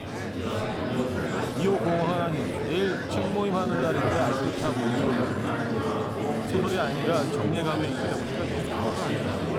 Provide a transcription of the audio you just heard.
이오공 하나님 내일 책 모임 하는 날인데 아직도 다못 읽었거든요. 소설이 아니라 정리해 감에 읽다 보니까 영 속도가 안 나요.